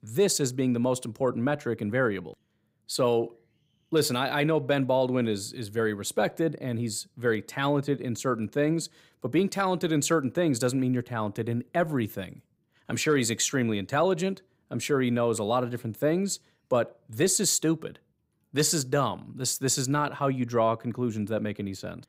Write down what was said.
this as being the most important metric and variable so Listen, I, I know Ben Baldwin is, is very respected and he's very talented in certain things, but being talented in certain things doesn't mean you're talented in everything. I'm sure he's extremely intelligent. I'm sure he knows a lot of different things, but this is stupid. This is dumb. This, this is not how you draw conclusions that make any sense.